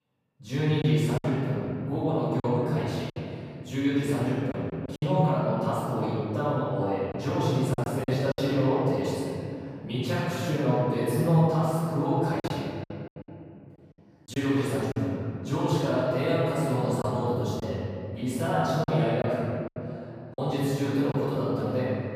。12時30分、午後の業務開始。14時30分昨日からのタスクを一旦終え上司に作成した資料を提出未着手の別のタスクを開始16時30分上司から提案活動のサポートとしてリサーチの依頼が来る本日中とのことだったので